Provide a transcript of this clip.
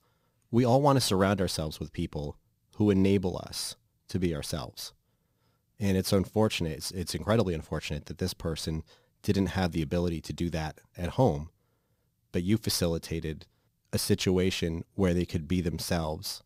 We all want to surround ourselves with people who enable us to be ourselves. And it's unfortunate. It's, it's incredibly unfortunate that this person didn't have the ability to do that at home. But you facilitated a situation where they could be themselves